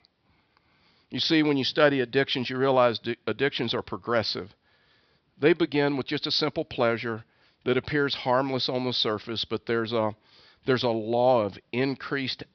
You see, when you study addictions, you realize addictions are progressive. They begin with just a simple pleasure that appears harmless on the surface, but there's a, there's a law of increased